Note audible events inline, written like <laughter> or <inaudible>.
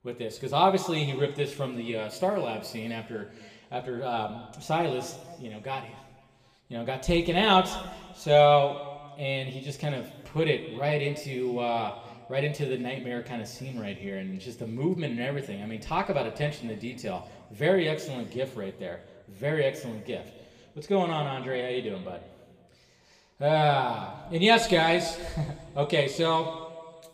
with this, because obviously he ripped this from the uh, Star Lab scene after, after um, Silas, you know, got, you know, got taken out. So and he just kind of put it right into, uh, right into the nightmare kind of scene right here, and just the movement and everything. I mean, talk about attention to detail. Very excellent GIF right there very excellent gift, what's going on Andre, how you doing bud, uh, and yes guys, <laughs> okay, so